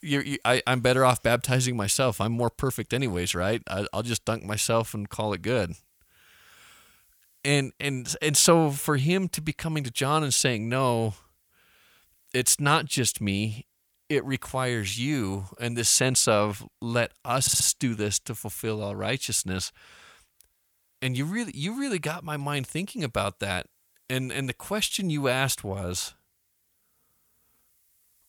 you're, you, I I'm better off baptizing myself. I'm more perfect, anyways, right? I, I'll just dunk myself and call it good. And and and so for him to be coming to John and saying, no, it's not just me. It requires you, and this sense of let us do this to fulfill all righteousness and you really you really got my mind thinking about that and and the question you asked was